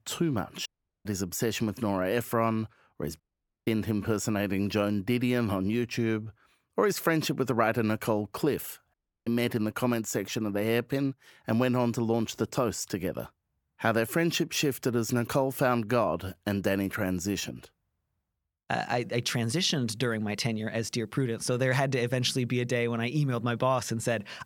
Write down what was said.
too much about his obsession with nora ephron. Or his stint impersonating Joan Didion on YouTube, or his friendship with the writer Nicole Cliff, they met in the comments section of the hairpin and went on to launch the toast together, how their friendship shifted as Nicole found God and Danny transitioned. I, I transitioned during my tenure as Dear Prudent. so there had to eventually be a day when I emailed my boss and said,